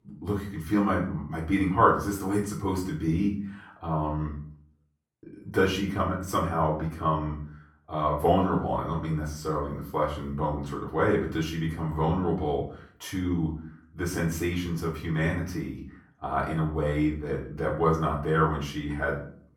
look you can feel my my beating heart is this the way it's supposed to be um, does she come somehow become uh, vulnerable and I don't mean necessarily in the flesh and bone sort of way but does she become vulnerable to the sensations of humanity uh, in a way that that was not there when she had